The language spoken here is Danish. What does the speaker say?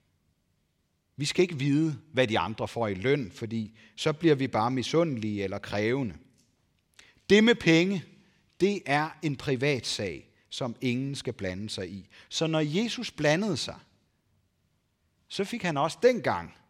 Vi skal ikke vide, hvad de andre får i løn, fordi så bliver vi bare misundelige eller krævende. Det med penge. Det er en privat sag, som ingen skal blande sig i. Så når Jesus blandede sig, så fik han også dengang